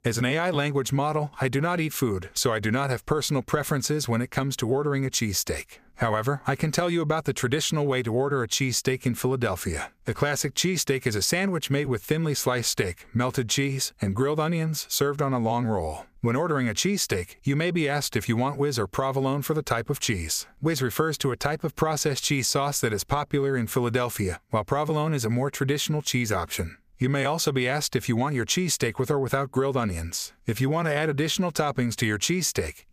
As an AI language model, I do not eat food. So I do not have personal preferences when it comes to ordering a cheesesteak. However, I can tell you about the traditional way to order a cheesesteak in Philadelphia. The classic cheesesteak is a sandwich made with thinly sliced steak, melted cheese and grilled onions served on a long roll. When ordering a cheesesteak, you may be asked if you want whiz or provolone for the type of cheese. Whiz refers to a type of processed cheese sauce that is popular in Philadelphia, while provolone is a more traditional cheese option. You may also be asked if you want your cheesesteak with or without grilled onions. If you want to add additional toppings to your cheesesteak,